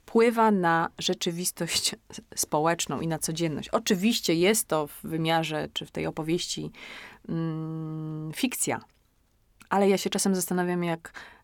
na rzeczywistość społeczną i na codzienność. Oczywiście jest to w wymiarze czy w tej opowieści hmm, fikcja, ale ja się czasem zastanawiam, jak